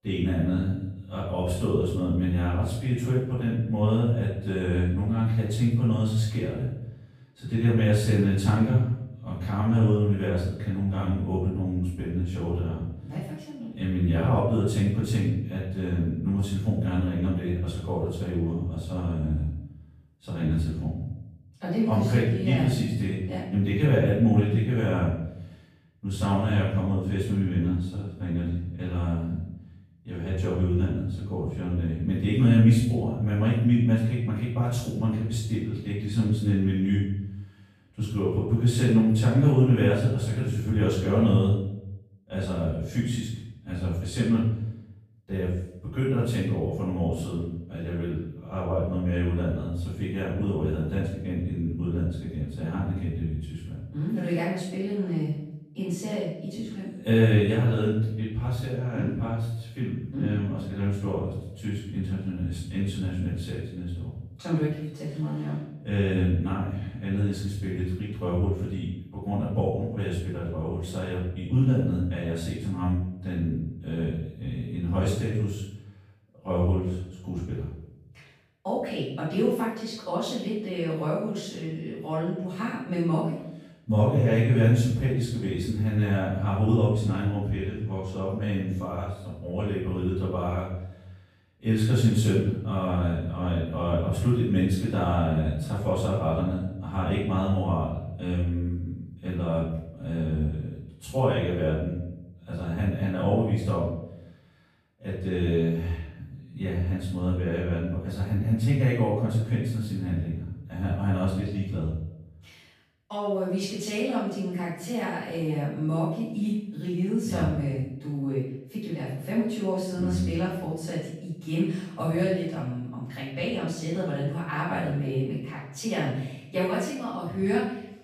det ene eller andet er opstået og sådan noget. Men jeg er ret spirituel på den måde, at øh, nogle gange kan jeg tænke på noget, og så sker det. Så det der med at sende tanker og karma ud i universet, kan nogle gange åbne nogle spændende, sjove døre. Hvad for eksempel? Jamen, jeg har oplevet at tænke på ting, at øh, nu må telefonen gerne ringe om det, og så går der tre uger, og så øh, så ringer telefonen. Og det vil Omkring, du sige, det er... Lige præcis det. Ja. Jamen, det kan være alt muligt. Mm. Det kan være... Nu savner jeg at komme ud og feste med mine venner, så ringer de. Eller... Mm jeg vil have et job i udlandet, så går der 14 dage. Men det er ikke noget, jeg misbruger. Man, må ikke man, ikke, man, kan ikke bare tro, man kan bestille. Det er ikke ligesom sådan en menu, du skriver på. Du kan sende nogle tanker ud i universet, og så kan du selvfølgelig også gøre noget altså fysisk. Altså for eksempel, da jeg begyndte at tænke over for nogle år siden, at jeg ville arbejde noget mere i udlandet, så fik jeg, udover at jeg havde en dansk agent, en udlandsk agent. Så jeg har en agent i Tyskland. Mm, er du i gang med at spille en... Øh... I en serie i Tyskland. Uh, jeg har lavet en, et par serier, mm. et par film mm. uh, og skal lave en stor tysk international, international serie til næste år. Som du ikke kan fortælle så meget mere om. Uh, nej. Andet, jeg skal spille et rigt røvhul, fordi på grund af borgen, hvor jeg spiller et røvhul, så er jeg i udlandet, er jeg set som ham den, uh, en højstatus røvhuls skuespiller. Okay, og det er jo faktisk også lidt uh, røvhulsrollen, uh, du har med Mokke. Mokke er ikke verdens sympatiske væsen. Han er, har hovedet op i sin egen rumpette, vokset op med en far som overlæge på ride, der bare har, elsker sin søn og, og, og absolut et menneske, der tager for sig retterne og har ikke meget moral øh, eller øh, tror ikke af verden. Altså, han, han er overbevist om, at øh, ja, hans måde at være i verden... På, altså, han, han tænker ikke over konsekvenserne af sine handlinger, og han, og han er også lidt ligeglad. Og øh, vi skal tale om din karakter af øh, Mokke i Rige, som ja. øh, du øh, fik jo der for 25 år siden mm-hmm. og spiller fortsat igen. Og høre lidt om bag- og hvordan du har arbejdet med med karakteren. Jeg kunne godt tænke mig at høre